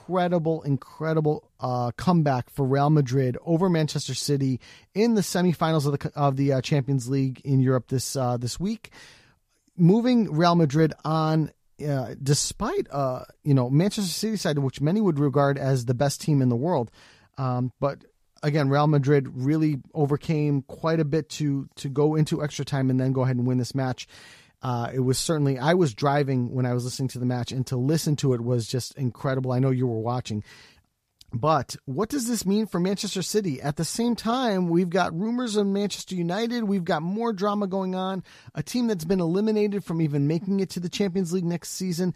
incredible. Uh, comeback for Real Madrid over Manchester City in the semifinals of the of the uh, Champions League in Europe this uh, this week, moving Real Madrid on uh, despite uh, you know Manchester City side which many would regard as the best team in the world, um, but again Real Madrid really overcame quite a bit to to go into extra time and then go ahead and win this match. Uh, it was certainly I was driving when I was listening to the match and to listen to it was just incredible. I know you were watching but what does this mean for manchester city at the same time we've got rumors of manchester united we've got more drama going on a team that's been eliminated from even making it to the champions league next season